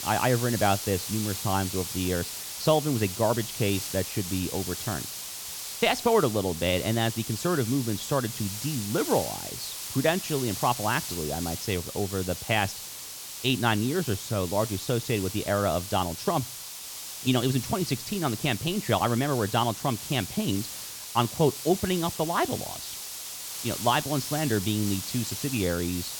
I, I have written about this numerous times over the years. Sullivan was a garbage case that should be overturned. Fast forward a little bit, and as the conservative movement started to deliberalize prudentially and prophylactically, I might say, over the past 8 9 years or so largely associated with the era of Donald Trump. You know, it was in 2016 on the campaign trail. I remember where Donald Trump campaigned on quote opening up the libel laws. You know, libel and slander being the two subsidiaries